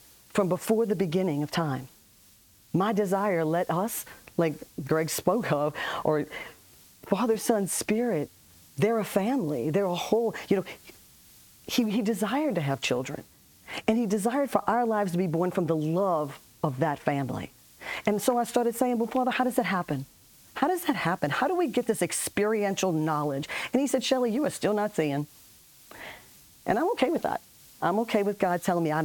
from before the beginning of time. My desire let us, like Greg spoke of, or father, son, spirit, they're a family, they're a whole. You know, he, he desired to have children, and he desired for our lives to be born from the love. Of that family. And so I started saying, Well, Father, how does that happen? How does that happen? How do we get this experiential knowledge? And he said, Shelly, you are still not seeing. And I'm okay with that. I'm okay with God telling me I